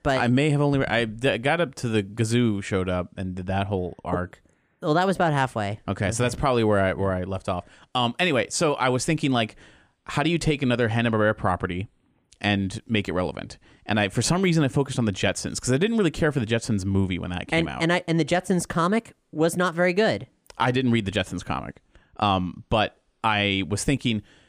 but I may have only re- I, d- I got up to the Gazoo showed up and did that whole arc. Well, well that was about halfway. Okay, okay, so that's probably where I where I left off. Um. Anyway, so I was thinking, like, how do you take another Hanna Barbera property and make it relevant? And I, for some reason, I focused on the Jetsons because I didn't really care for the Jetsons movie when that came and, out. And I and the Jetsons comic was not very good. I didn't read the Jetsons comic. Um. But I was thinking,